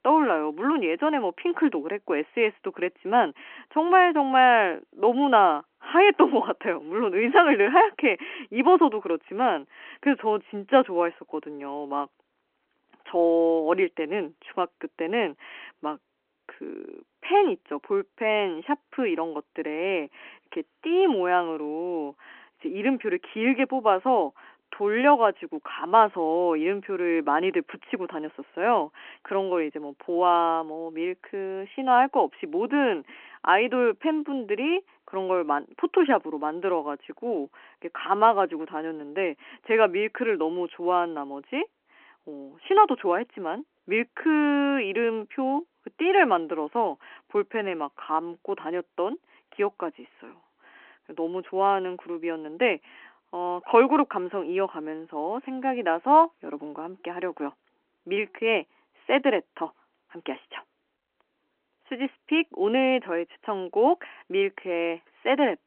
물론 예전에 뭐 핑클도 그랬고 SES도 그랬지만 정말 정말 너무나 하얗던 것 같아요. 물론 의상을 늘 하얗게 입어서도 그렇지만 그래서 저 진짜 좋아했었거든요. 막저 어릴 때는, 중학교 때는 막 그, 펜 있죠. 볼펜, 샤프 이런 것들에 이렇게 띠 모양으로 이제 이름표를 길게 뽑아서 돌려가지고 감아서 이름표를 많이들 붙이고 다녔었어요. 그런 걸 이제 뭐 보아, 뭐 밀크, 신화 할거 없이 모든 아이돌 팬분들이 그런 걸 포토샵으로 만들어가지고 이렇게 감아가지고 다녔는데 제가 밀크를 너무 좋아한 나머지 어, 신화도 좋아했지만 밀크 이름표 띠를 만들어서 볼펜에 막 감고 다녔던 기억까지 있어요. 너무 좋아하는 그룹이었는데, 어, 걸그룹 감성 이어가면서 생각이 나서 여러분과 함께 하려고요. 밀크의 세드레터, 함께 하시죠. 수지 스픽, 오늘 저의 추천곡 '밀크의